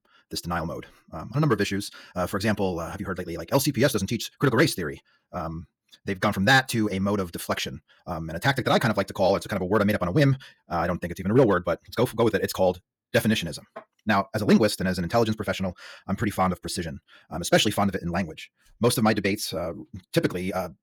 this denial mode um, on a number of issues. Uh, for example, uh, have you heard lately, like LCPS doesn't teach critical race theory? Um, they've gone from that to a mode of deflection um, and a tactic that I kind of like to call it's a kind of a word I made up on a whim. Uh, I don't think it's even a real word, but let's go go with it. It's called definitionism. Now, as a linguist and as an intelligence professional, I'm pretty fond of precision. I'm especially fond of it in language. Most of my debates uh, typically